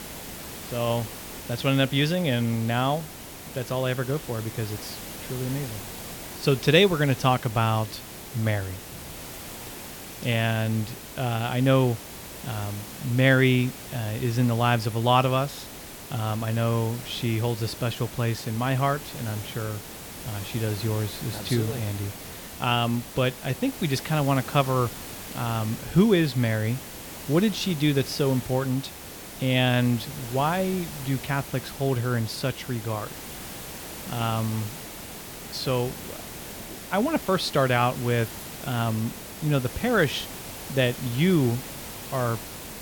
So that's what I ended up using, and now that's all I ever go for because it's truly amazing. So today we're gonna talk about Mary. And uh, I know. Um, mary uh, is in the lives of a lot of us. Um, i know she holds a special place in my heart, and i'm sure uh, she does yours, is too. andy. Um, but i think we just kind of want to cover um, who is mary? what did she do that's so important? and why do catholics hold her in such regard? Um, so i want to first start out with, um, you know, the parish that you,